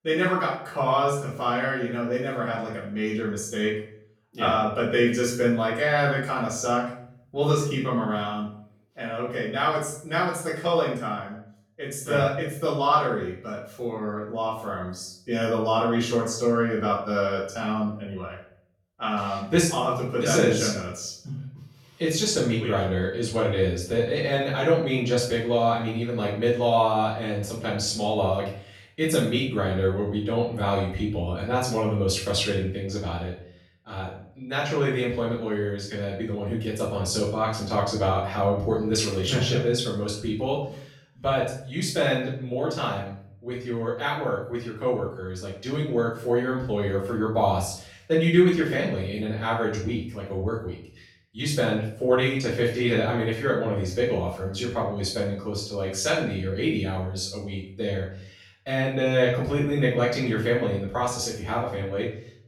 They never got cause to fire, you know, they never had like a major mistake. Yeah. Uh but they've just been like, "Eh, they kind of suck." We'll just keep them around, and okay, now it's now it's the culling time. It's the right. it's the lottery, but for law firms, you know, the lottery short story about the town. Anyway, um, this I'll have to put this that is, in the show notes. It's just a meat Please. grinder, is what it is. The, and I don't mean just big law. I mean even like mid law and sometimes small law. Like, it's a meat grinder where we don't value people, and that's one of the most frustrating things about it. Uh, naturally, the employment lawyer is going to be the one who gets up on a soapbox and talks about how important this relationship is for most people. But you spend more time with your at work with your coworkers, like doing work for your employer for your boss, than you do with your family in an average week, like a work week. You spend forty to fifty to I mean, if you're at one of these big law firms, you're probably spending close to like seventy or eighty hours a week there, and uh, completely neglecting your family in the process if you have a family.